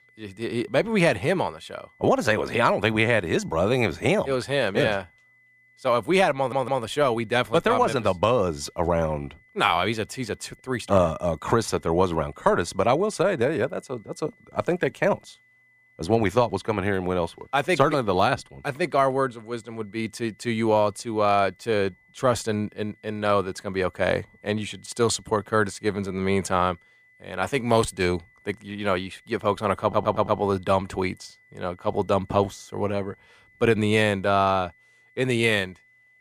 Maybe we had him on the show. I want to say it was. Him. I don't think we had his brother. I think it was him. It was him. Yeah. yeah. So if we had him on the show, we definitely. But there wasn't the was. buzz around. No, he's a he's a two, three star uh, uh, Chris that there was around Curtis. But I will say that yeah, that's a that's a. I think that counts as one we thought was coming here and went elsewhere. I think certainly the last one. I think our words of wisdom would be to to you all to uh, to trust and, and and know that it's gonna be okay. And you should still support Curtis Givens in the meantime. And I think most do. I think you know, you give folks on a couple of dumb tweets, you know, a couple of dumb posts or whatever. But in the end, uh, in the end,